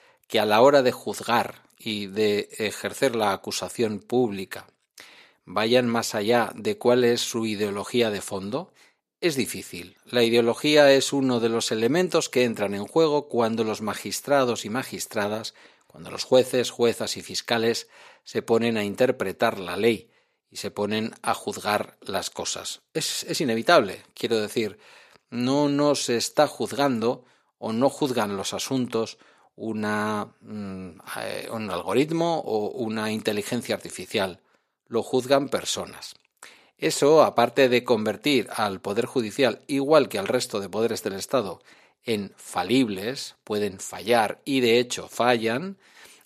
que a la hora de juzgar y de ejercer la acusación pública vayan más allá de cuál es su ideología de fondo? Es difícil. La ideología es uno de los elementos que entran en juego cuando los magistrados y magistradas, cuando los jueces, juezas y fiscales se ponen a interpretar la ley y se ponen a juzgar las cosas. Es, es inevitable, quiero decir, no nos está juzgando, o no juzgan los asuntos, una, un algoritmo o una inteligencia artificial, lo juzgan personas. Eso, aparte de convertir al Poder Judicial, igual que al resto de poderes del Estado, en falibles, pueden fallar y de hecho fallan,